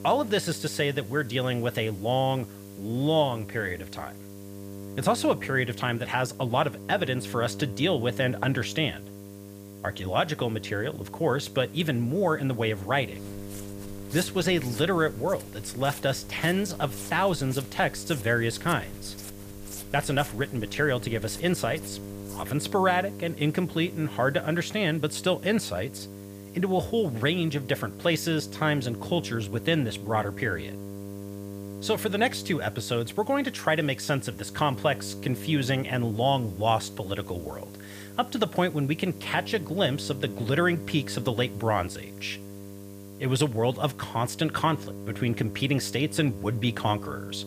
All of this is to say that we're dealing with a long, long period of time. It's also a period of time that has a lot of evidence for us to deal with and understand. Archaeological material, of course, but even more in the way of writing. This was a literate world that's left us tens of thousands of texts of various kinds. That's enough written material to give us insights, often sporadic and incomplete and hard to understand, but still insights, into a whole range of different places, times, and cultures within this broader period. So, for the next two episodes, we're going to try to make sense of this complex, confusing, and long lost political world, up to the point when we can catch a glimpse of the glittering peaks of the Late Bronze Age. It was a world of constant conflict between competing states and would be conquerors,